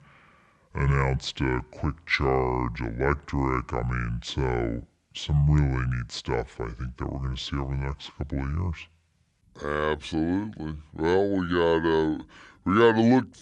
announced a quick charge, electric. I mean, so some really neat stuff, I think, that we're gonna see over the next couple of years. Absolutely. Well, we gotta uh, we gotta look